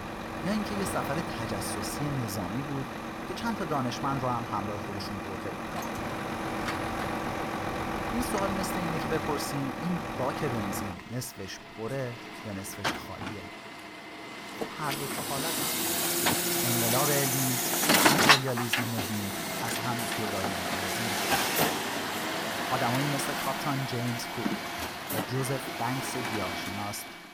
یا اینکه یه سفر تجسسی نظامی بود که چند تا دانشمند رو هم همراه خودشون برده بودن این سوال مثل اینه که بپرسیم این باک بنزین نصفش پره یا نصفش خالیه خب هر دوتا حالته انقلاب علمی و امپریالیزم نوین از هم جدایی ناپذیرن آدمایی مثل کاپتان جیمز کوک و جوزف بنکس گیاهشناس